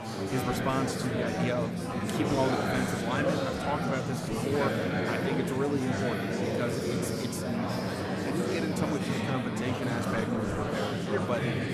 his response to the idea of keeping all the defensive linemen. I've talked about this before. I think it's really important because it's it's. I didn't get into much of the compensation aspect with Rivera here, but.